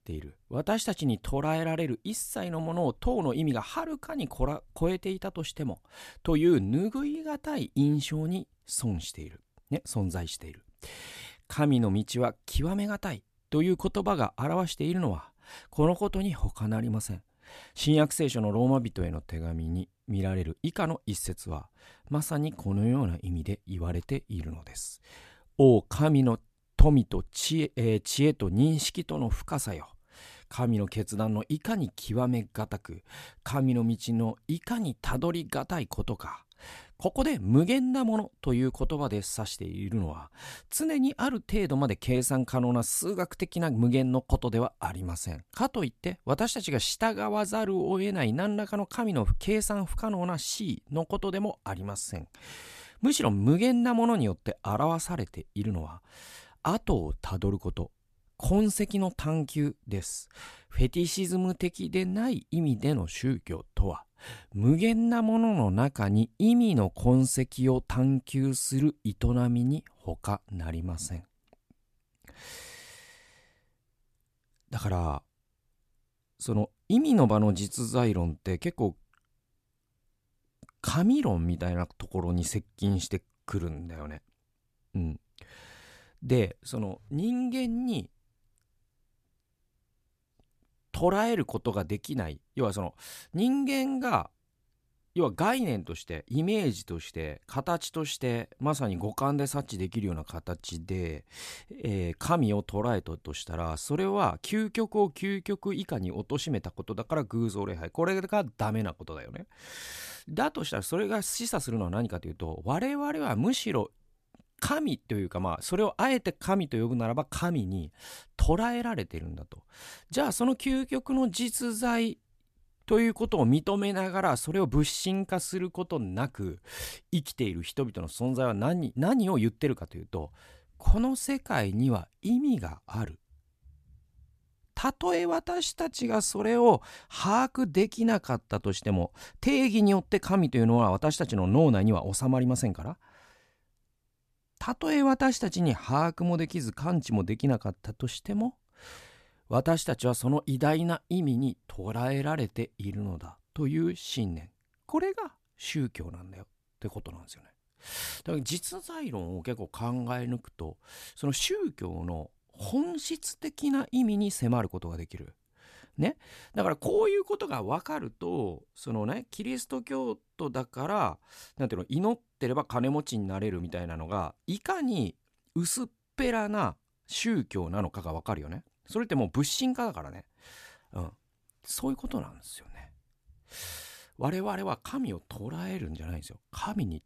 ている、私たちに捉えられる一切のものを、等の意味がはるかにこら超えていたとしても、という拭いがたい印象に損している。ね、存在している。神の道は極めがたいという言葉が表しているのは、このことに他なりません。新約聖書のローマ人への手紙に見られる以下の一節は、まさにこのような意味で言われているのです。おう、神の富と知恵,知恵と認識との深さよ。神の決断のいかに極めがたく、神の道のいかにたどりがたいことか。ここで無限なものという言葉で指しているのは常にある程度まで計算可能な数学的な無限のことではありませんかといって私たちが従わざるを得ない何らかの神の計算不可能な C のことでもありませんむしろ無限なものによって表されているのは後をたどること痕跡の探求ですフェティシズム的でない意味での宗教とは無限なものの中に意味の痕跡を探求する営みに他なりませんだからその意味の場の実在論って結構神論みたいなところに接近してくるんだよねうんでその人間に捉えることができない要はその人間が要は概念としてイメージとして形としてまさに五感で察知できるような形で、えー、神を捉えたとしたらそれは究極を究極以下に貶としめたことだから偶像礼拝これがダメなことだよねだとしたらそれが示唆するのは何かというと我々はむしろ神というかまあ、それをあえて神と呼ぶならば神に捉えられてるんだと。じゃあその究極の実在ということを認めながらそれを物心化することなく生きている人々の存在は何、何を言ってるかというと、この世界には意味がある。たとえ私たちがそれを把握できなかったとしても、定義によって神というのは私たちの脳内には収まりませんから、たとえ私たちに把握もできず、感知もできなかったとしても、私たちはその偉大な意味に捉えられているのだ、という信念。これが宗教なんだよ、ってことなんですよね。だから実在論を結構考え抜くと、その宗教の本質的な意味に迫ることができる。ね。だからこういうことがわかると、そのね、キリスト教徒だから、なんていうの、祈って、てれば金持ちになれるみたいなのがいかに薄っぺらな宗教なのかがわかるよね。それってもう物心家だからね。うん、そういうことなんですよね。我々は神を捉えるんじゃないんですよ。神に